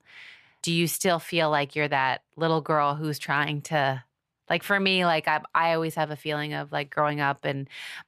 Do you still feel like you're that little girl who's trying to? Like for me, like I, I always have a feeling of like growing up and